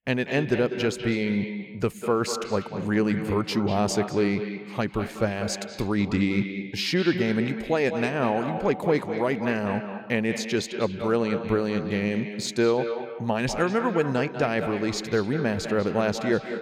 and it ended up just being the first like really virtuosically hyper fast 3D shooter game, and you play it now, you can play Quake right now and it's just a brilliant brilliant game still minus i remember when night dive released their remaster of it last year